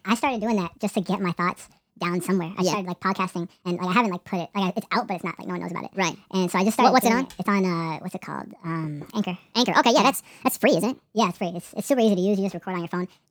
I started doing that just to get my thoughts down somewhere. I yeah. started like podcasting and like I haven't like put it like I it's out but it's not like no one knows about it. Right. And so I just started Wh- what's it on? It. It's on uh what's it called? Um Anchor. Anchor. Okay, yeah, yeah, that's that's free, isn't it? Yeah, it's free. It's it's super easy to use. You just record on your phone.